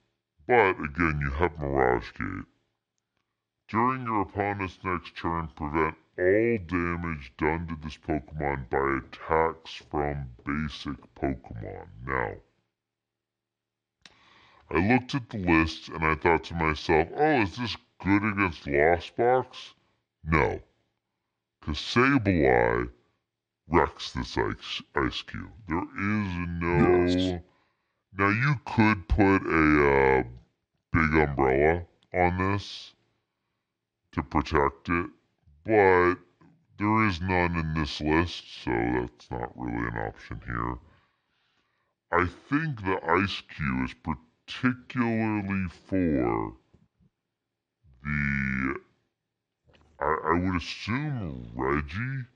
But again, you have Mirage Gate. During your opponent's next turn, prevent all damage done to this Pokemon by attacks from basic Pokemon. Now, I looked at the list and I thought to myself, oh, is this good against Lost Box? No. Because Sableye wrecks this Ice, ice Q. There is no. Yes. Now, you could put a uh, big umbrella on this to protect it, but. There is none in this list, so that's not really an option here. I think the Ice Q is particularly for the, I, I would assume Reggie